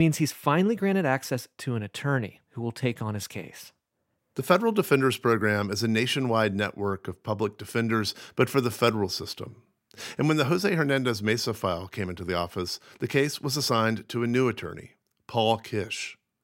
he's finally granted access to an attorney who will take on his case. The Federal Defenders Program is a nationwide network of public defenders, but for the federal system. And when the Jose Hernandez Mesa file came into the office, the case was assigned to a new attorney, Paul Kish.